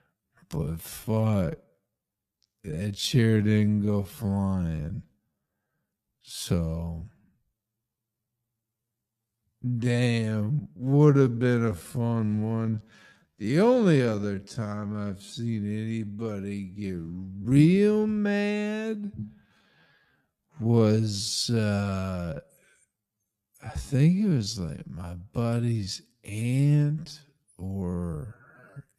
but fuck that chair didn't go flying. So damn, would have been a fun one. The only other time I've seen anybody get real mad was uh I think it was like my buddy's aunt or